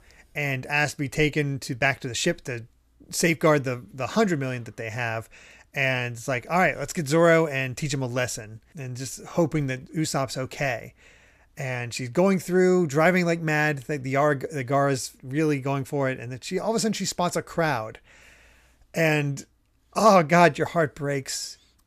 and asks to be taken to back to the ship to safeguard the the hundred million that they have and it's like all right let's get zoro and teach him a lesson and just hoping that usopp's okay and she's going through driving like mad like the yard the gar is really going for it and then she all of a sudden she spots a crowd and oh god your heart breaks